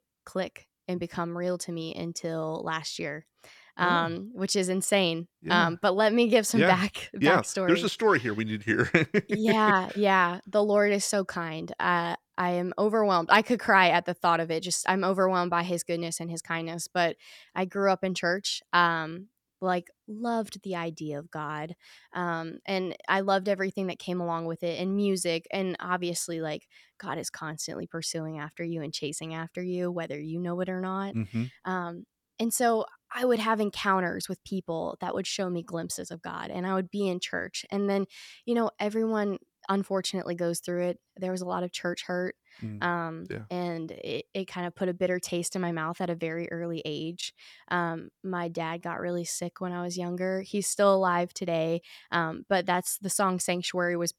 click and become real to me until last year um oh. which is insane yeah. um but let me give some yeah. back back yeah. story there's a story here we need to hear yeah yeah the lord is so kind uh i am overwhelmed i could cry at the thought of it just i'm overwhelmed by his goodness and his kindness but i grew up in church um, like loved the idea of god um, and i loved everything that came along with it and music and obviously like god is constantly pursuing after you and chasing after you whether you know it or not mm-hmm. um, and so i would have encounters with people that would show me glimpses of god and i would be in church and then you know everyone unfortunately goes through it. There was a lot of church hurt. Um yeah. and it, it kind of put a bitter taste in my mouth at a very early age. Um my dad got really sick when I was younger. He's still alive today. Um but that's the song Sanctuary was